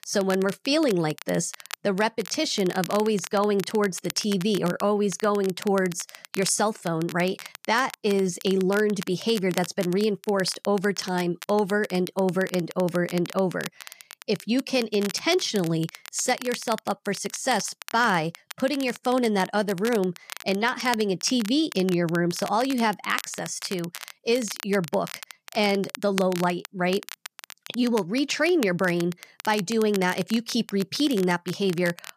So, when we're feeling like this, the repetition of always going towards the TV or always going towards your cell phone, right? That is a learned behavior that's been reinforced over time, over and over and over and over. If you can intentionally set yourself up for success by putting your phone in that other room and not having a TV in your room, so all you have access to is your book and the low light, right? You will retrain your brain by doing that if you keep repeating that behavior